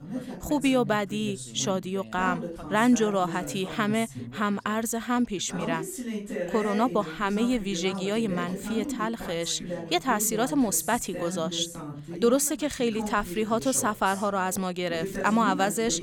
خوبی و بدی شادی و غم رنج و راحتی همه هم ارز هم پیش میرن کرونا با همه ویژگی های منفی تلخش یه تاثیرات مثبتی گذاشت درسته که خیلی تفریحات و سفرها رو از ما گرفت اما عوضش